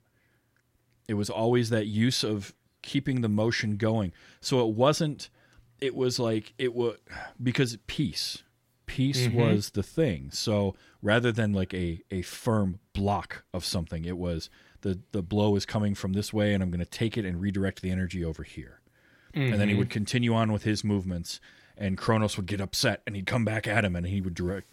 it was always that use of keeping the motion going so it wasn't it was like it would because peace peace mm-hmm. was the thing so rather than like a, a firm block of something it was the the blow is coming from this way and i'm going to take it and redirect the energy over here mm-hmm. and then he would continue on with his movements and kronos would get upset and he'd come back at him and he would